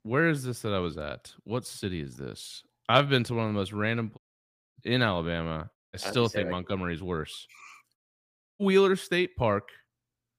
where is this that i was at what city is this i've been to one of the most random places in alabama i, I still think montgomery's worse joe wheeler state park